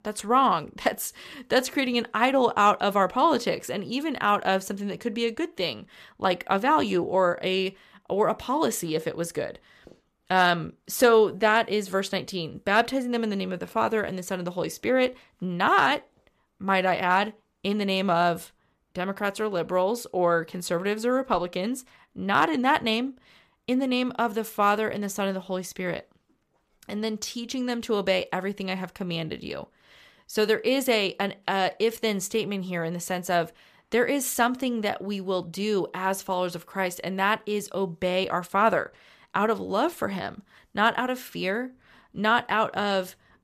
That's wrong. That's That's creating an idol out of our politics and even out of something that could be a good thing, like a value or a or a policy if it was good. Um, so that is verse 19. baptizing them in the name of the Father and the Son of the Holy Spirit, not, might I add, in the name of Democrats or liberals or conservatives or Republicans, not in that name, in the name of the Father and the Son of the Holy Spirit and then teaching them to obey everything I have commanded you. So there is a an uh if then statement here in the sense of there is something that we will do as followers of Christ and that is obey our father out of love for him, not out of fear, not out of